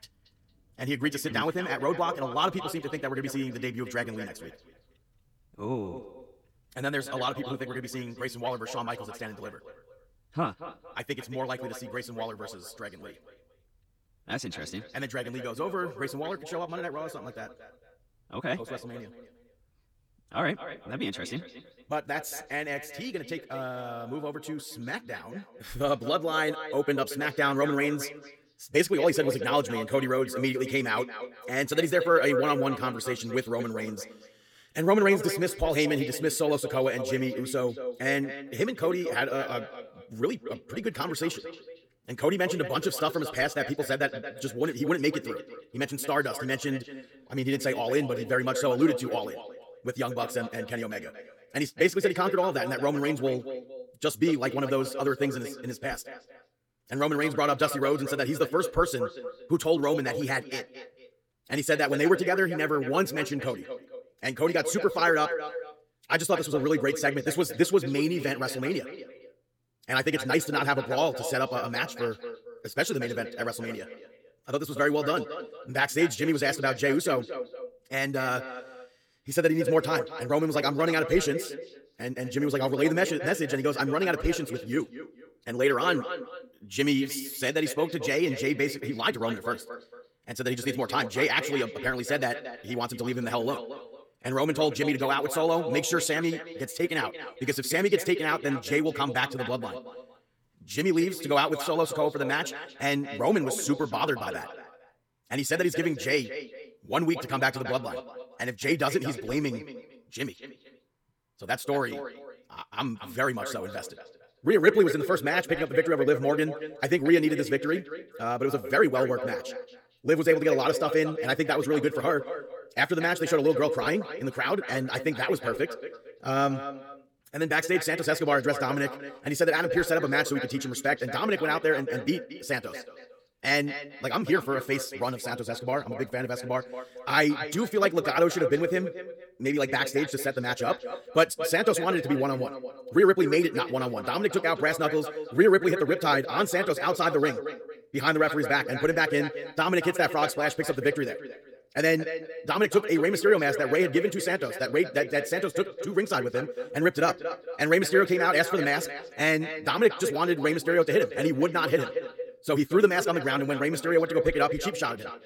And he agreed to sit mm-hmm. down with him at Roadblock. And a lot of people seem to think that we're going to be seeing the debut of Dragon Lee next week. Oh. And then there's a lot of people who think we're going to be seeing Grayson Waller versus Shawn Michaels at Stand and Deliver. Huh. I think it's more likely to see Grayson Waller versus Dragon Lee. That's interesting. And then Dragon Lee goes over. Grayson Waller could show up Monday Night Raw or something like that. Okay. Post WrestleMania. All right. That'd be interesting. But that's NXT going to take a uh, move over to SmackDown. The Bloodline opened up SmackDown. Roman Reigns. Basically, all he said was acknowledge me, and Cody Rhodes immediately came out and said that he's there for a one-on-one conversation with Roman Reigns. And Roman Reigns dismissed Paul Heyman. He dismissed Solo Sokoa and Jimmy Uso. And him and Cody had a, a really a pretty good conversation. And Cody mentioned a bunch of stuff from his past that people said that just wouldn't he wouldn't make it through. He mentioned Stardust. He mentioned, I mean, he didn't say All In, but he very much so alluded to All In, with Young Bucks and, and Kenny Omega, and he basically said he conquered all of that, and that Roman Reigns will, just be like one of those other things in his in his past. And Roman Reigns brought up Dusty Rhodes and said that he's the first person, who told Roman that he had it, and he said that when they were together, he never once mentioned Cody. And Cody got super fired up. I just thought this was a really great segment. This was this was main event WrestleMania, and I think it's nice to not have a brawl to set up a, a match for, especially the main event at WrestleMania. I thought this was very well done. And backstage, Jimmy was asked about Jay Uso, and uh, he said that he needs more time. And Roman was like, "I'm running out of patience." And, and Jimmy was like I'll relay the message and he goes I'm running out of patience with you and later on Jimmy said that he spoke to Jay and Jay basically he lied to Roman at first and said that he just needs more time Jay actually uh, apparently said that he wants him to leave him the hell alone and Roman told Jimmy to go out with Solo make sure Sammy gets taken out because if Sammy gets taken out then Jay will come back to the bloodline Jimmy leaves to go out with Solo Sikoa for the match and Roman was super bothered by that. And he said that he's giving Jay one week to come back to the bloodline and if Jay doesn't he's blaming Jimmy. So that story I'm very much so invested. Rhea Ripley was in the first match picking up the victory over Liv Morgan. I think Rhea needed this victory. Uh, but it was a very well worked match. Liv was able to get a lot of stuff in, and I think that was really good for her. After the match, they showed a little girl crying in the crowd, and I think that was perfect. Um, And then backstage, Santos Escobar addressed Dominic, and he said that Adam Pierce set up a match so he could teach him respect, and Dominic went out there and, and beat Santos. And. Like I'm here for a face run of Santos Escobar. I'm a big fan of Escobar. I do feel like Legado should have been with him, maybe like backstage to set the match up, but Santos wanted it to be one-on-one. Rhea Ripley made it not one-on-one. Dominic took out brass knuckles. Rhea Ripley hit the Riptide on Santos outside the ring, behind the referee's back and put him back in. Dominic hits that frog splash, picks up the victory there. And then Dominic took a Rey Mysterio mask that Rey had given to Santos, that, Rey, that that Santos took to ringside with him and ripped it up. And Rey Mysterio came out, asked for the mask and Dominic just wanted Rey Mysterio to hit him and he would not hit him. So he threw the mask on the ground and when Rey Mysterio went to go pick it up, he cheap shot at him.